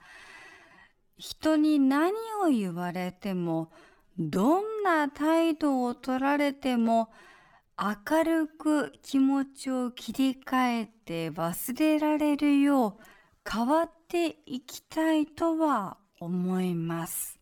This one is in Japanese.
人に何を言われてもどんな態度を取られても明るく気持ちを切り替えて忘れられるよう変わっていきたいとは思います